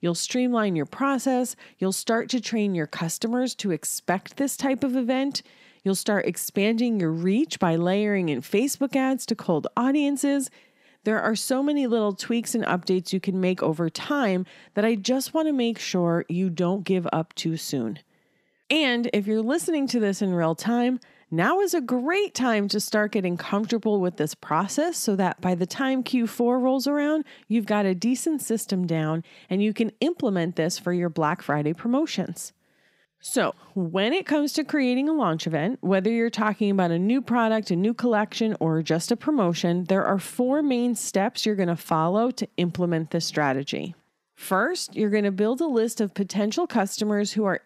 You'll streamline your process. You'll start to train your customers to expect this type of event. You'll start expanding your reach by layering in Facebook ads to cold audiences. There are so many little tweaks and updates you can make over time that I just want to make sure you don't give up too soon. And if you're listening to this in real time, now is a great time to start getting comfortable with this process so that by the time Q4 rolls around, you've got a decent system down and you can implement this for your Black Friday promotions. So, when it comes to creating a launch event, whether you're talking about a new product, a new collection, or just a promotion, there are four main steps you're going to follow to implement this strategy. First, you're going to build a list of potential customers who are